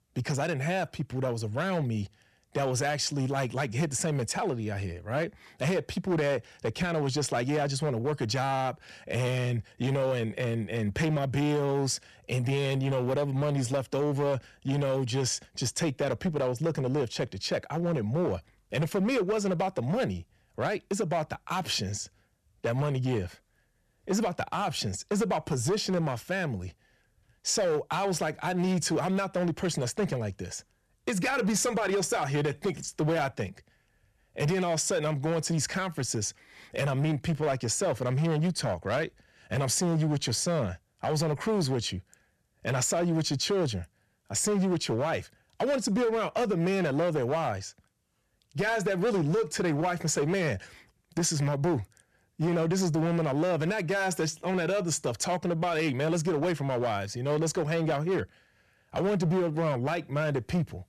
because I didn't have people that was around me. That was actually like, like hit the same mentality I had, right? I had people that that kind of was just like, yeah, I just want to work a job and, you know, and and and pay my bills, and then, you know, whatever money's left over, you know, just just take that. Or people that was looking to live check to check. I wanted more. And for me, it wasn't about the money, right? It's about the options that money give. It's about the options. It's about positioning my family. So I was like, I need to, I'm not the only person that's thinking like this. It's got to be somebody else out here that thinks it's the way I think, and then all of a sudden I'm going to these conferences and I'm meeting people like yourself and I'm hearing you talk, right? And I'm seeing you with your son. I was on a cruise with you, and I saw you with your children. I seen you with your wife. I wanted to be around other men that love their wives, guys that really look to their wife and say, "Man, this is my boo. You know, this is the woman I love." And that guys that's on that other stuff talking about, "Hey, man, let's get away from our wives. You know, let's go hang out here." I wanted to be around like-minded people.